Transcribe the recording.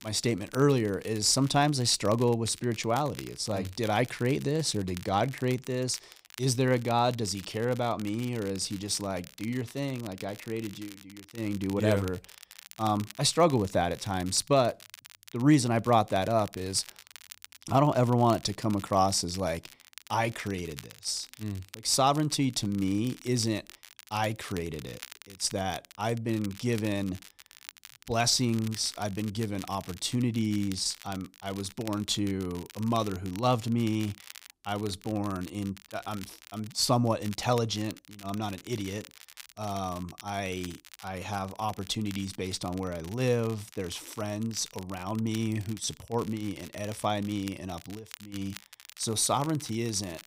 my statement earlier, is sometimes I struggle with spirituality. It's like, mm. did I create this or did God create this? Is there a God? Does He care about me or is He just like, do your thing? Like I created you, do your thing, do whatever. Yeah. Um, I struggle with that at times. But the reason I brought that up is I don't ever want it to come across as like. I created this. Mm. Like sovereignty to me isn't I created it. It's that I've been given blessings. I've been given opportunities. I'm I was born to a mother who loved me. I was born in. I'm I'm somewhat intelligent. You know, I'm not an idiot. Um, I I have opportunities based on where I live. There's friends around me who support me and edify me and uplift me. So, sovereignty isn't,